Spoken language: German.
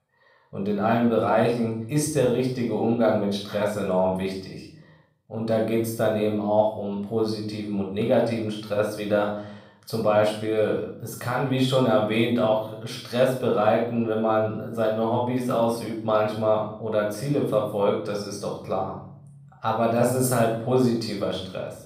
Und in allen Bereichen ist der richtige Umgang mit Stress enorm wichtig. Und da geht es dann eben auch um positiven und negativen Stress wieder. Zum Beispiel, es kann, wie schon erwähnt, auch Stress bereiten, wenn man seine Hobbys ausübt manchmal oder Ziele verfolgt. Das ist doch klar. Aber das ist halt positiver Stress.